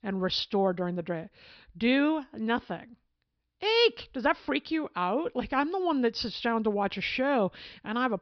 and restore during the day do nothing Ache! Does that freak you out? Like, I'm the one that sits down to watch a show and I have a